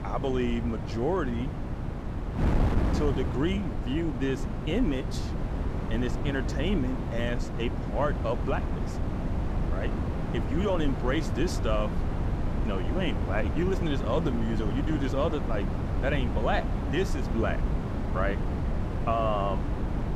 I believe, majority to a degree view this image and this entertainment as a part of blackness, right? If you don't embrace this stuff, you know you ain't black. You listen to this other music, or you do this other like that ain't black. This is black, right? Um,